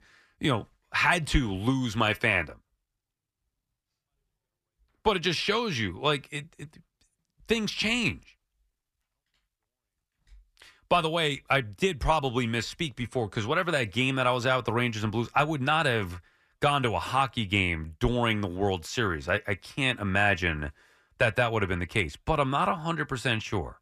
you know, had to lose my fandom. But it just shows you, like, it, it things change. By the way, I did probably misspeak before because whatever that game that I was at with the Rangers and Blues, I would not have. Gone to a hockey game during the World Series. I, I can't imagine that that would have been the case, but I'm not 100% sure.